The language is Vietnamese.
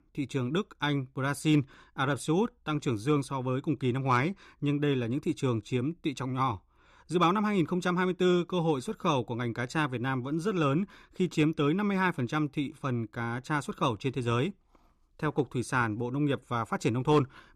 Thị trường Đức, Anh, Brazil, Ả Rập Xê Út tăng trưởng dương so với cùng kỳ năm ngoái, nhưng đây là những thị trường chiếm tỷ trọng nhỏ Dự báo năm 2024, cơ hội xuất khẩu của ngành cá tra Việt Nam vẫn rất lớn khi chiếm tới 52% thị phần cá tra xuất khẩu trên thế giới. Theo Cục Thủy sản, Bộ Nông nghiệp và Phát triển Nông thôn,